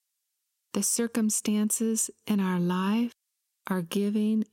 The circumstances in our life are giving